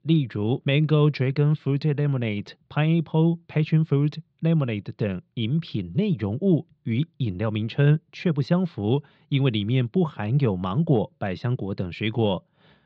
例如 Mango Dragon Fruit Lemonade、Pineapple Passion Fruit Lemonade 等饮品内容物与饮料名称却不相符，因为里面不含有芒果、百香果等水果